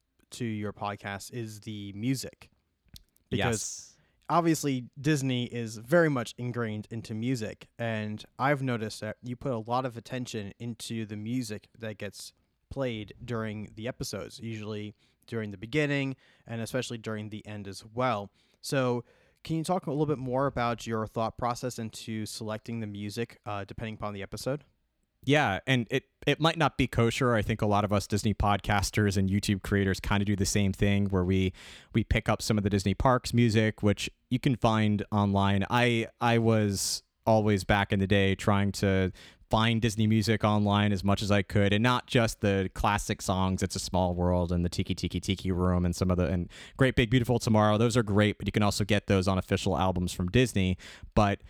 to your podcast is the music. Because yes. obviously, Disney is very much ingrained into music. And I've noticed that you put a lot of attention into the music that gets played during the episodes, usually during the beginning and especially during the end as well. So, can you talk a little bit more about your thought process into selecting the music, uh, depending upon the episode? Yeah, and it, it might not be kosher. I think a lot of us Disney podcasters and YouTube creators kind of do the same thing where we we pick up some of the Disney Parks music, which you can find online. I I was always back in the day trying to find Disney music online as much as I could, and not just the classic songs, It's a Small World and the Tiki Tiki Tiki Room and some of the and Great Big Beautiful Tomorrow. Those are great, but you can also get those on official albums from Disney. But